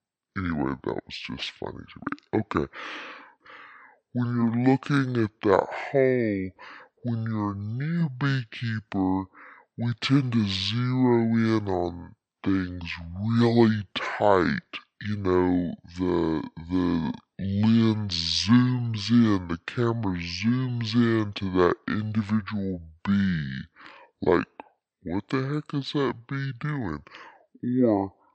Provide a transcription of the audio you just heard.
anyway, that was just funny to me. Okay, when you're looking at that hole, when you're a new beekeeper, we tend to zero in on things really tight. You know, the the lens zooms in, the camera zooms in to that individual bee. Like, what the heck is that bee doing? Or